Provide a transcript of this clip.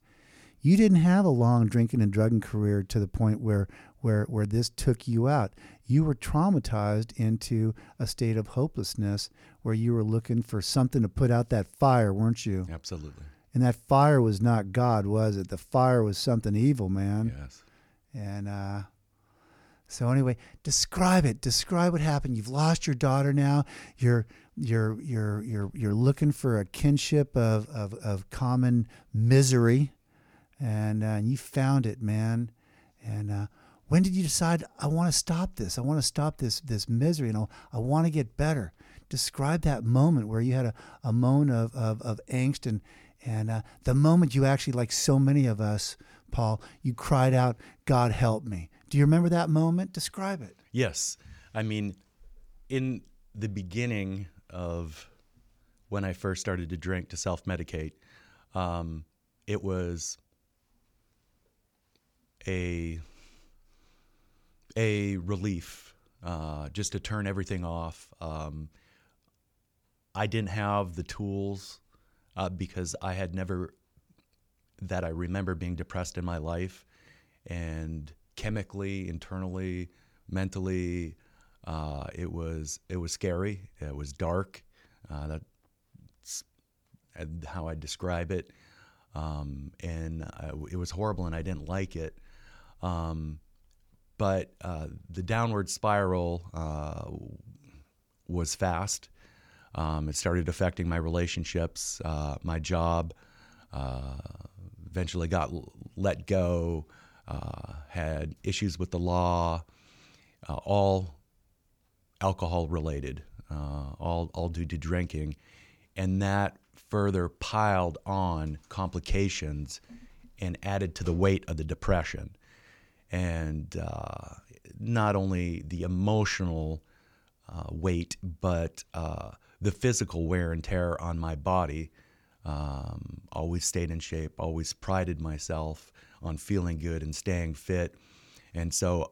you didn't have a long drinking and drugging career to the point where where where this took you out you were traumatized into a state of hopelessness where you were looking for something to put out that fire weren't you absolutely and that fire was not god was it the fire was something evil man yes and uh so, anyway, describe it. Describe what happened. You've lost your daughter now. You're, you're, you're, you're, you're looking for a kinship of, of, of common misery. And uh, you found it, man. And uh, when did you decide, I want to stop this? I want to stop this, this misery. And I'll, I want to get better. Describe that moment where you had a, a moan of, of, of angst. And, and uh, the moment you actually, like so many of us, Paul, you cried out, God help me. Do you remember that moment? Describe it yes, I mean, in the beginning of when I first started to drink to self medicate um, it was a a relief uh, just to turn everything off um, I didn't have the tools uh, because I had never that I remember being depressed in my life and Chemically, internally, mentally, uh, it was it was scary. It was dark. Uh, that's how I describe it. Um, and I, it was horrible, and I didn't like it. Um, but uh, the downward spiral uh, was fast. Um, it started affecting my relationships, uh, my job. Uh, eventually, got let go. Uh, had issues with the law, uh, all alcohol related, uh, all, all due to drinking. And that further piled on complications and added to the weight of the depression. And uh, not only the emotional uh, weight, but uh, the physical wear and tear on my body. Um, always stayed in shape, always prided myself on feeling good and staying fit. And so